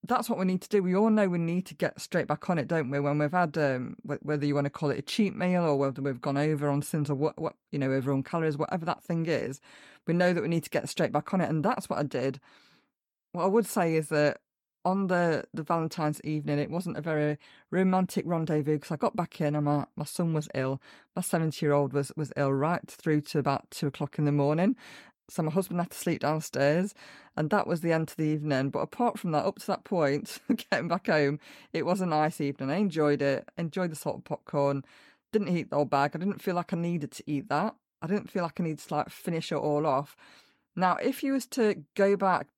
that's what we need to do. We all know we need to get straight back on it, don't we? When we've had um, w- whether you want to call it a cheat meal or whether we've gone over on sins or what, what, you know, over on calories, whatever that thing is, we know that we need to get straight back on it. And that's what I did. What I would say is that. On the, the Valentine's evening, it wasn't a very romantic rendezvous because I got back in and my, my son was ill. My seventy year old was was ill right through to about two o'clock in the morning, so my husband had to sleep downstairs, and that was the end of the evening. But apart from that, up to that point, getting back home, it was a nice evening. I enjoyed it. Enjoyed the salted popcorn. Didn't eat the whole bag. I didn't feel like I needed to eat that. I didn't feel like I needed to like finish it all off. Now, if you was to go back